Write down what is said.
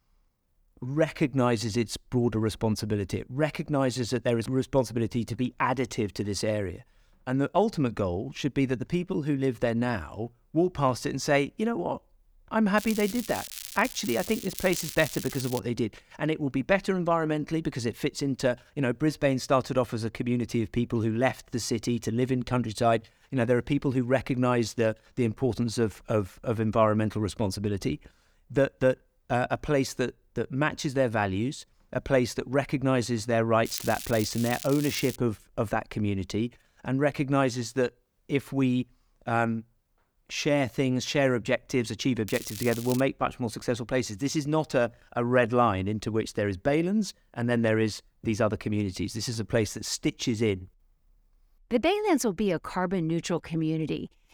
recognizes its broader responsibility, it recognizes that there is a responsibility to be additive to this area. And the ultimate goal should be that the people who live there now walk past it and say, "You know what? I'm happy they did that. Actually, I think this place is better because of what they did, and it will be better environmentally because it fits into you know Brisbane started off as a community of people who left the city to live in countryside. You know, there are people who recognise the the importance of, of, of environmental responsibility, that that uh, a place that that matches their values, a place that recognises their rights to that place and their ownership of of that community." and recognises that if we um, share things, share objectives, achieve objectives together, we'll make much more successful places. this is not a, a red line into which there is baylands and then there is these other communities. this is a place that stitches in. the baylands will be a carbon neutral community.